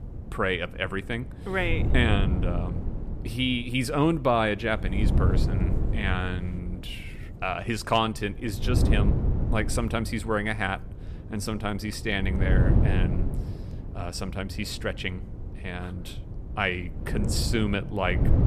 prey of everything right and um, he he's owned by a japanese person and uh, his content is just him like sometimes he's wearing a hat and sometimes he's standing there and uh, sometimes he's stretching and i consume it like